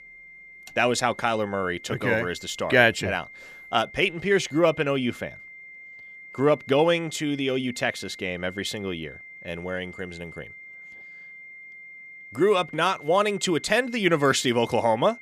That was how Kyler Murray took okay. over as the star. Gotcha. Uh, Peyton Pierce grew up an OU fan. Grew up going to the OU Texas game every single year. And wearing crimson and cream, grew up not wanting to attend the University of Oklahoma,